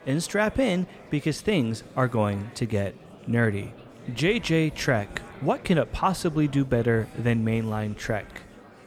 and strap in because things are going to get nerdy. JJ Trek. What can it possibly do better than Mainline Trek?